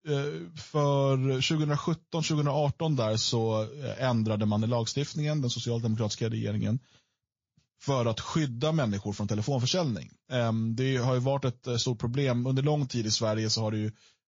för 2017-2018 där så ändrade man i lagstiftningen den socialdemokratiska regeringen för att skydda människor från telefonförsäljning. Det har ju varit ett stort problem under lång tid i Sverige så har det ju